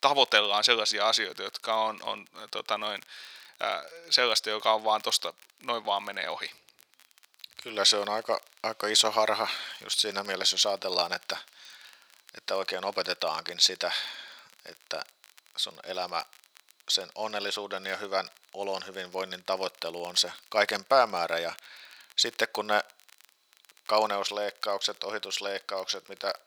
tavoitellaan sellaisia asioita, jotka on, on tota, noin, ä, sellaista, joka on vaan tosta, noin vaan menee ohi. Kyllä se on aika, Aika iso harha, just siinä mielessä jos ajatellaan, että, että oikein opetetaankin sitä, että sun elämä, sen onnellisuuden ja hyvän olon, hyvinvoinnin tavoittelu on se kaiken päämäärä ja sitten kun ne kauneusleikkaukset, ohitusleikkaukset, mitä,